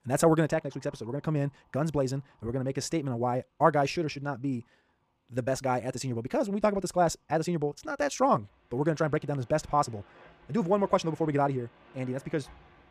and that's how we're going to attack next week's episode. We're going to come in guns blazing and we're going to make a statement on why our guy should or should not be the best guy at the Senior Bowl because when we talk about this class at the Senior Bowl, it's not that strong. But we're going to try and break it down as best possible. I do have one more question though before we get out of here, Andy, and that's because